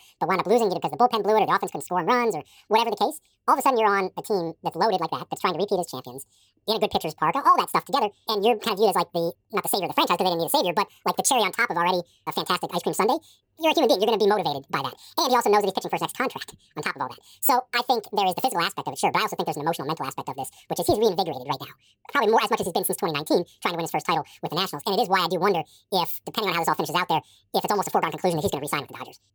but wound up losing, either because the bullpen blew it or the offense couldn't score him runs or whatever the case, all of a sudden you're on a team that's loaded like that, that's trying to repeat as champions in a good pitcher's park, all that stuff together. And you're kind of viewed as like the, not the savior of the franchise because they didn't need a savior, but like the cherry on top of already a fantastic ice cream sunday you're a human being you're going to be motivated by that and he also knows that he's pitching for his next contract on top of all that so i think there is the physical aspect of it sure but i also think there's an emotional mental aspect of this which is he's reinvigorated right now probably more as much as he's been since 2019 trying to win his first title with the nationals and it is why i do wonder if depending on how this all finishes out there if it's almost a foregone conclusion that he's going to re-sign with the dodgers